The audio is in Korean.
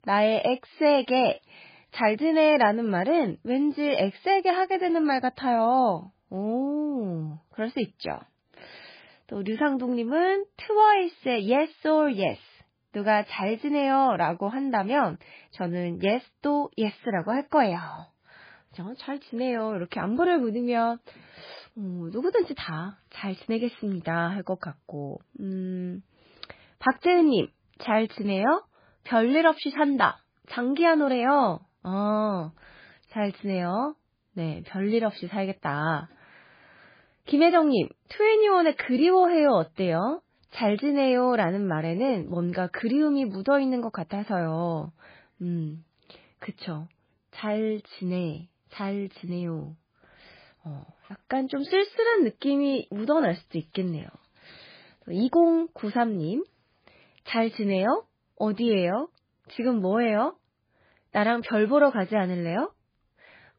나의 엑스에게 잘 지내라는 말은 왠지 엑스에게 하게 되는 말 같아요. 오, 그럴 수 있죠. 또, 류상동님은 트와이스의 yes or yes. 누가 잘 지내요. 라고 한다면 저는 yes 또 yes라고 할 거예요. 어, 잘 지내요 이렇게 안부를 묻으면 음, 누구든지 다잘 지내겠습니다 할것 같고 음, 박재은님 잘 지내요? 별일 없이 산다. 장기한노래요잘 어, 지내요? 네 별일 없이 살겠다. 김혜정님 2NE1의 그리워해요 어때요? 잘 지내요 라는 말에는 뭔가 그리움이 묻어있는 것 같아서요. 음 그쵸 잘 지내. 잘 지내요. 어, 약간 좀 쓸쓸한 느낌이 묻어날 수도 있겠네요. 2093님 잘 지내요? 어디예요? 지금 뭐해요? 나랑 별 보러 가지 않을래요?